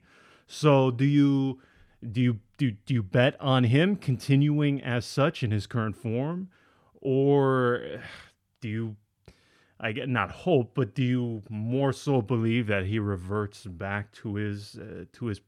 so do you do you do you, do you bet on him continuing as such in his current form or do you I get not hope, but do you more so believe that he reverts back to his uh, to his